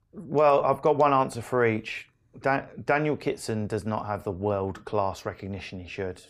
Well, I've got one answer for each. Dan- Daniel Kitson does not have the world class recognition he should.